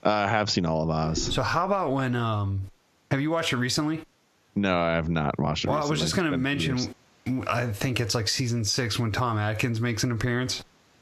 Uh, I have seen All of Oz. So how about when um have you watched it recently? No, I have not watched it Well, recently. I was just gonna mention I think it's like season six when Tom Atkins makes an appearance.